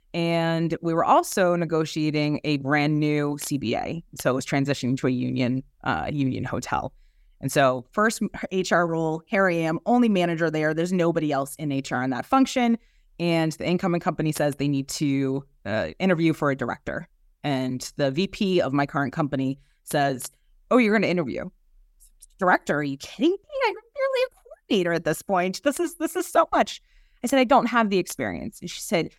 And we were also negotiating a brand new CBA, so it was transitioning to a union, uh, union hotel. And so, first HR role, here I am, only manager there. There's nobody else in HR in that function. And the incoming company says they need to uh, interview for a director. And the VP of my current company says, "Oh, you're going to interview director? Are you kidding me? I'm really a coordinator at this point. This is this is so much." i said i don't have the experience she said